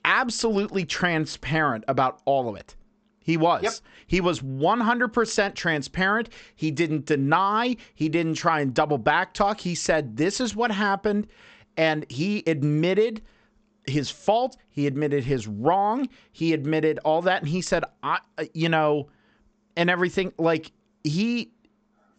absolutely transparent about all of it he was yep. he was 100% transparent he didn't deny he didn't try and double back talk he said this is what happened and he admitted his fault he admitted his wrong he admitted all that and he said i you know and everything like he